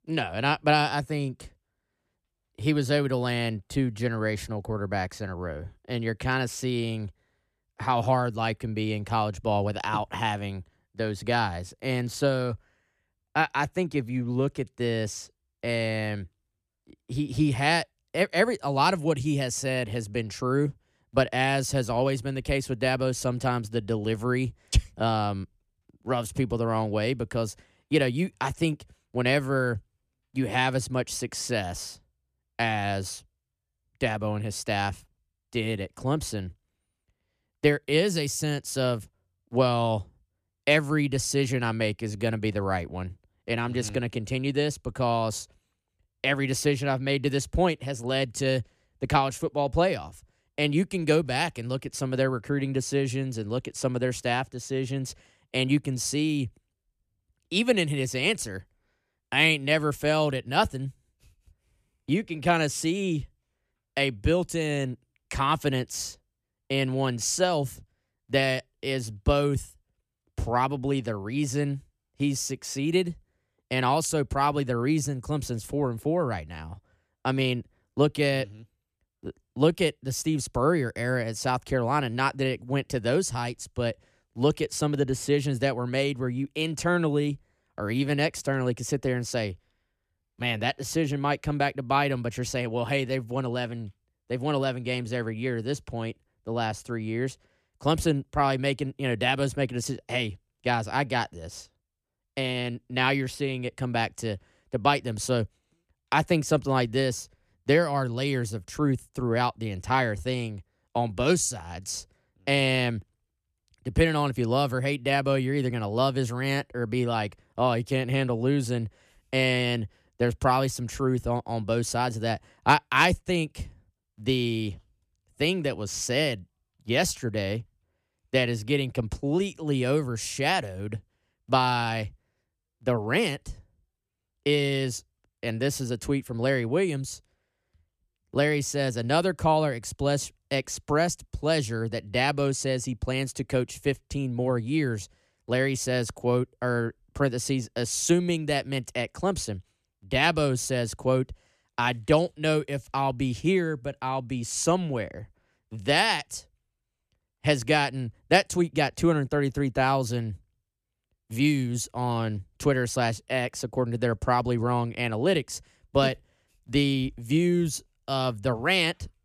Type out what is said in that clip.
No, and I but I, I think. He was able to land two generational quarterbacks in a row, and you are kind of seeing how hard life can be in college ball without having those guys. And so, I I think if you look at this, and he he had every a lot of what he has said has been true, but as has always been the case with Dabo, sometimes the delivery um, rubs people the wrong way because you know you. I think whenever you have as much success. As Dabo and his staff did at Clemson, there is a sense of, well, every decision I make is going to be the right one. And I'm just mm-hmm. going to continue this because every decision I've made to this point has led to the college football playoff. And you can go back and look at some of their recruiting decisions and look at some of their staff decisions, and you can see, even in his answer, I ain't never failed at nothing you can kind of see a built-in confidence in oneself that is both probably the reason he's succeeded and also probably the reason Clemson's four and four right now. I mean, look at mm-hmm. look at the Steve Spurrier era at South Carolina, not that it went to those heights, but look at some of the decisions that were made where you internally or even externally could sit there and say Man, that decision might come back to bite them. But you're saying, "Well, hey, they've won eleven. They've won eleven games every year at this point. The last three years, Clemson probably making. You know, Dabo's making a decision. Hey, guys, I got this. And now you're seeing it come back to to bite them. So, I think something like this, there are layers of truth throughout the entire thing on both sides. And depending on if you love or hate Dabo, you're either going to love his rant or be like, "Oh, he can't handle losing." and there's probably some truth on, on both sides of that. I, I think the thing that was said yesterday that is getting completely overshadowed by the rent is, and this is a tweet from Larry Williams. Larry says, Another caller express, expressed pleasure that Dabo says he plans to coach 15 more years. Larry says, quote, or parentheses, assuming that meant at Clemson. Dabo says, quote, I don't know if I'll be here, but I'll be somewhere. Mm-hmm. That has gotten, that tweet got 233,000 views on Twitter slash X, according to their probably wrong analytics. But mm-hmm. the views of the rant